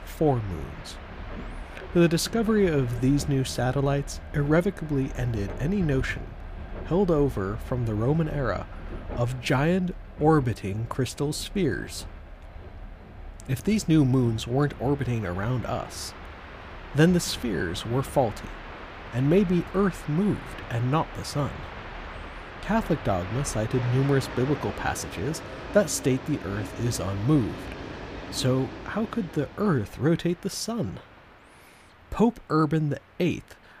four moons. The discovery of these new satellites irrevocably ended any notion held over from the Roman era of giant orbiting crystal spheres. If these new moons weren't orbiting around us, then the spheres were faulty, and maybe Earth moved and not the Sun. Catholic dogma cited numerous biblical passages that state the Earth is unmoved, so how could the Earth rotate the Sun? Pope Urban VIII